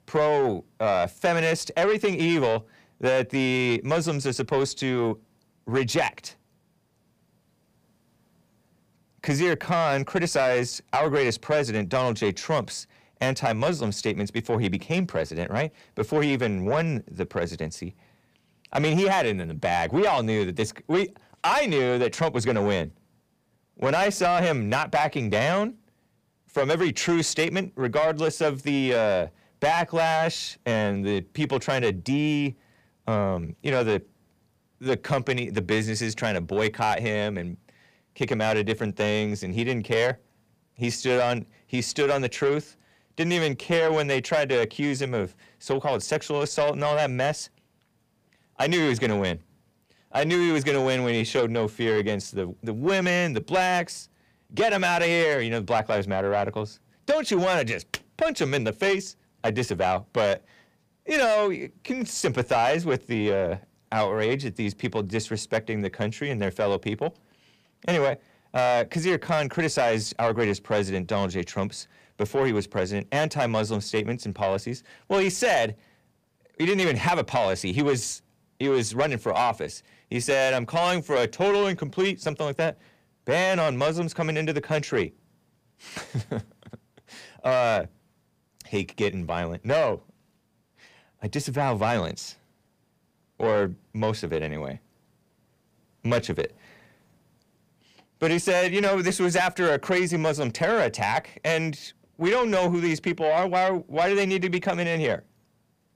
pro feminist, everything evil that the Muslims are supposed to reject. Kazir Khan criticized our greatest president, Donald J. Trump's anti-Muslim statements before he became president. Right before he even won the presidency, I mean, he had it in the bag. We all knew that this. We, I knew that Trump was going to win when I saw him not backing down from every true statement, regardless of the uh, backlash and the people trying to d, um, you know, the the company, the businesses trying to boycott him and kick him out of different things and he didn't care he stood, on, he stood on the truth didn't even care when they tried to accuse him of so-called sexual assault and all that mess i knew he was going to win i knew he was going to win when he showed no fear against the, the women the blacks get them out of here you know the black lives matter radicals don't you want to just punch them in the face i disavow but you know you can sympathize with the uh, outrage at these people disrespecting the country and their fellow people anyway kazir uh, khan criticized our greatest president donald j trump's before he was president anti-muslim statements and policies well he said he didn't even have a policy he was he was running for office he said i'm calling for a total and complete something like that ban on muslims coming into the country uh, hate getting violent no i disavow violence or most of it anyway much of it but he said, you know, this was after a crazy Muslim terror attack, and we don't know who these people are. Why, are, why do they need to be coming in here?